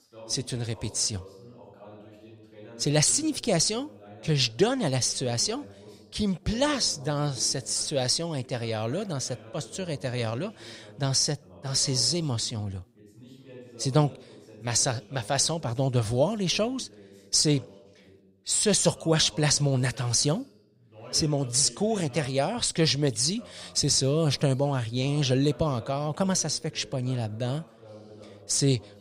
c'est une répétition. C'est la signification que je donne à la situation qui me place dans cette situation intérieure-là, dans cette posture intérieure-là, dans, cette, dans ces émotions-là. C'est donc ma façon pardon de voir les choses c'est ce sur quoi je place mon attention c'est mon discours intérieur ce que je me dis c'est ça je suis un bon à rien je l'ai pas encore comment ça se fait que je suis pogné là dedans c'est